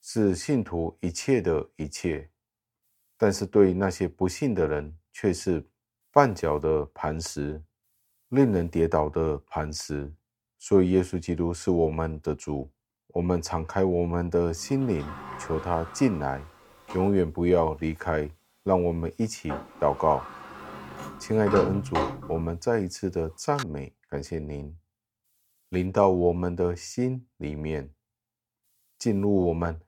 是信徒一切的一切。但是对那些不信的人，却是绊脚的磐石，令人跌倒的磐石。所以，耶稣基督是我们的主。我们敞开我们的心灵，求他进来，永远不要离开。让我们一起祷告，亲爱的恩主。我们再一次的赞美，感谢您。临到我们的心里面，进入我们